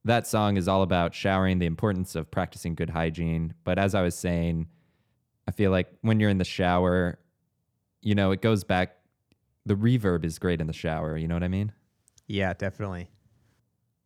That song is all about showering, the importance of practicing good hygiene. But as I was saying, I feel like when you're in the shower, you know, it goes back, the reverb is great in the shower. You know what I mean? Yeah, definitely.